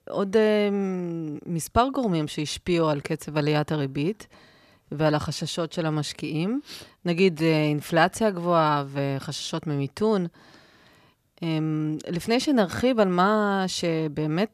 עוד מספר גורמים שהשפיעו על קצב עליית הריבית. ועל החששות של המשקיעים, נגיד אינפלציה גבוהה וחששות ממיתון. לפני שנרחיב על מה